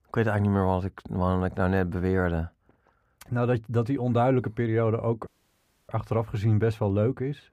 Ik weet eigenlijk niet meer wat ik, wat ik nou net beweerde. Nou, dat, dat die onduidelijke periode ook achteraf gezien best wel leuk is.